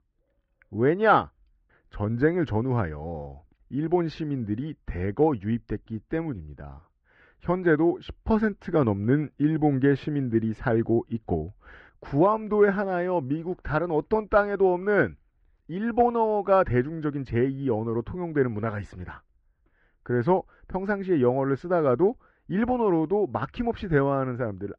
왜냐? 전쟁을 전후하여 일본 시민들이 대거 유입됐기 때문입니다. 현재도 10%가 넘는 일본계 시민들이 살고 있고, 구암도에 하나여 미국 다른 어떤 땅에도 없는 일본어가 대중적인 제2 언어로 통용되는 문화가 있습니다. 그래서 평상시에 영어를 쓰다가도 일본어로도 막힘없이 대화하는 사람들을